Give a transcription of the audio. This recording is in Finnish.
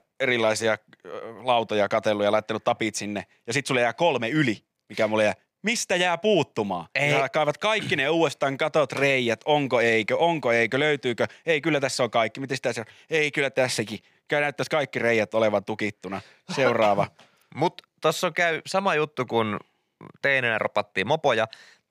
lautoja katsellut ja laittanut tapit sinne. Ja sitten sulle jää kolme yli, mikä mulle jää. Mistä jää puuttumaan? Ei. Ja kaivat kaikki ne uudestaan, katot reijät, onko eikö, onko eikö, löytyykö. Ei kyllä tässä on kaikki, miten sitä se on? Ei kyllä tässäkin. Käy näyttäisi kaikki reijät olevan tukittuna. Seuraava. Mutta Tässä on käy sama juttu, kuin tein ropattiin mopoja